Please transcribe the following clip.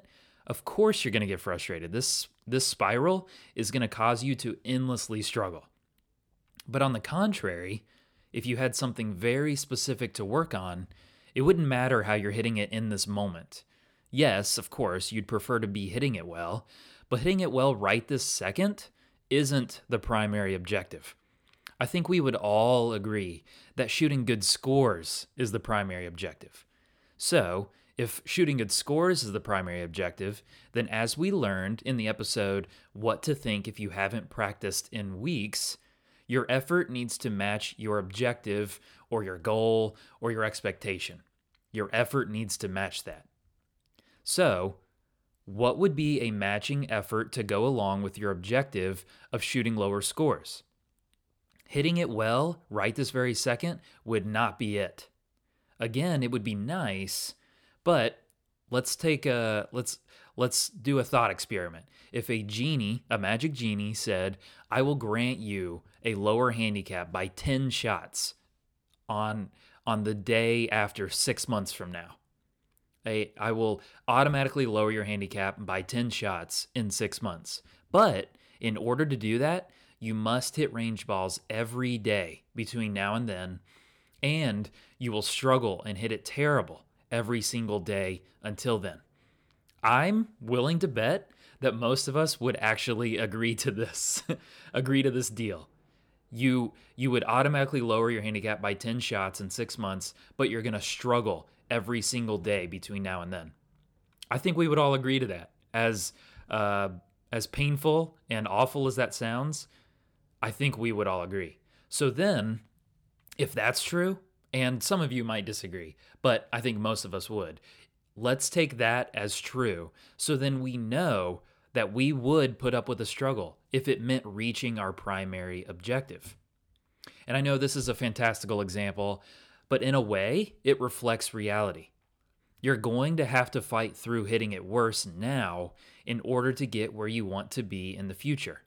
of course you're going to get frustrated. This this spiral is going to cause you to endlessly struggle. But on the contrary, if you had something very specific to work on, it wouldn't matter how you're hitting it in this moment. Yes, of course, you'd prefer to be hitting it well, but hitting it well right this second isn't the primary objective. I think we would all agree that shooting good scores is the primary objective. So, if shooting good scores is the primary objective, then as we learned in the episode, What to Think If You Haven't Practiced in Weeks, your effort needs to match your objective or your goal or your expectation. Your effort needs to match that. So, what would be a matching effort to go along with your objective of shooting lower scores? Hitting it well right this very second would not be it. Again, it would be nice but let's, take a, let's, let's do a thought experiment if a genie a magic genie said i will grant you a lower handicap by 10 shots on on the day after six months from now I, I will automatically lower your handicap by 10 shots in six months but in order to do that you must hit range balls every day between now and then and you will struggle and hit it terrible every single day until then i'm willing to bet that most of us would actually agree to this agree to this deal you you would automatically lower your handicap by 10 shots in 6 months but you're going to struggle every single day between now and then i think we would all agree to that as uh, as painful and awful as that sounds i think we would all agree so then if that's true and some of you might disagree, but I think most of us would. Let's take that as true. So then we know that we would put up with a struggle if it meant reaching our primary objective. And I know this is a fantastical example, but in a way, it reflects reality. You're going to have to fight through hitting it worse now in order to get where you want to be in the future.